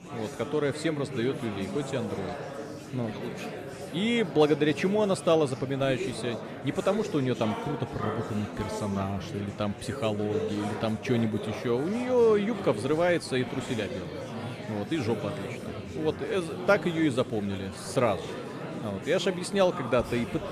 вот, которая всем раздает люлей, хоть и андроид, но... И благодаря чему она стала запоминающейся? Не потому, что у нее там круто проработанный персонаж, или там психология, или там что-нибудь еще. У нее юбка взрывается, и труселя белые. Вот, и жопа отлично. Вот, так ее и запомнили сразу. Вот. Я же объяснял когда-то, и,